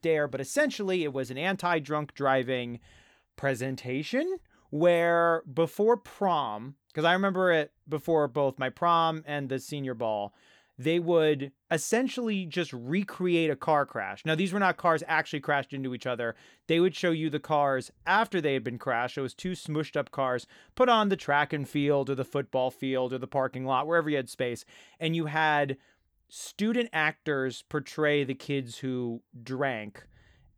DARE, but essentially it was an anti drunk driving presentation where before prom, because I remember it before both my prom and the senior ball they would essentially just recreate a car crash now these were not cars actually crashed into each other they would show you the cars after they had been crashed it was two smushed up cars put on the track and field or the football field or the parking lot wherever you had space and you had student actors portray the kids who drank